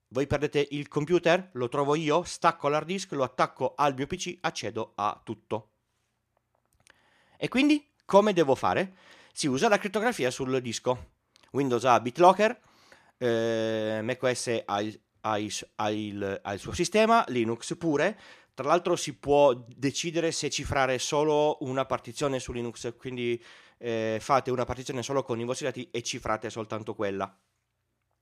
Voi perdete il computer, lo trovo io, stacco l'hard disk, lo attacco al mio PC, accedo a tutto. E quindi, come devo fare? Si usa la criptografia sul disco. Windows ha BitLocker, eh, Mac OS ha il, ha, il, ha il suo sistema, Linux pure. Tra l'altro, si può decidere se cifrare solo una partizione su Linux, quindi eh, fate una partizione solo con i vostri dati e cifrate soltanto quella.